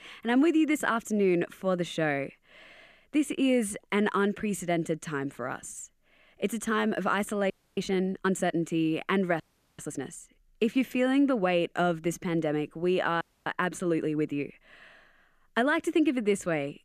and I'm with you this afternoon for the show. This is an unprecedented time for us. It's a time of isolation, uncertainty, and restlessness. If you're feeling the weight of this pandemic, we are absolutely with you. I like to think of it this way